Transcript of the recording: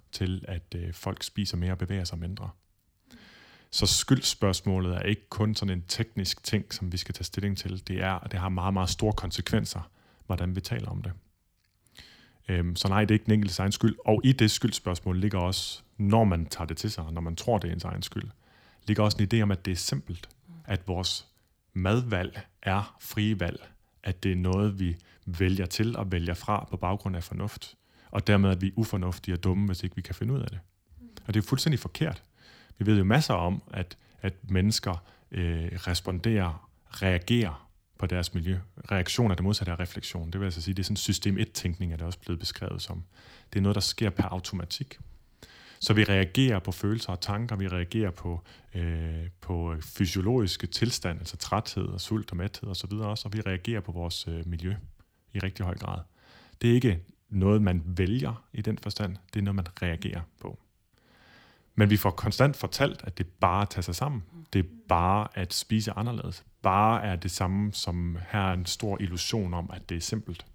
til, at folk spiser mere og bevæger sig mindre. Så skyldspørgsmålet er ikke kun sådan en teknisk ting, som vi skal tage stilling til. Det, er, og det har meget, meget store konsekvenser, hvordan vi taler om det. Så nej, det er ikke den enkelte egen Og i det skyldspørgsmål ligger også, når man tager det til sig, når man tror, det er ens egen skyld, ligger også en idé om, at det er simpelt, at vores Madvalg er valg, At det er noget, vi vælger til og vælger fra på baggrund af fornuft. Og dermed, at vi er ufornuftige og dumme, hvis ikke vi kan finde ud af det. Og det er jo fuldstændig forkert. Vi ved jo masser om, at, at mennesker øh, responderer, reagerer på deres miljø. Reaktion er det modsatte af refleksion. Det vil altså sige, at det er sådan 1 tænkning at det også blevet beskrevet som. Det er noget, der sker per automatik. Så vi reagerer på følelser og tanker, vi reagerer på, øh, på fysiologiske tilstande, altså træthed og sult og mæthed osv., og vi reagerer på vores miljø i rigtig høj grad. Det er ikke noget, man vælger i den forstand, det er noget, man reagerer på. Men vi får konstant fortalt, at det er bare tager sig sammen, det er bare at spise anderledes, bare er det samme som her er en stor illusion om, at det er simpelt.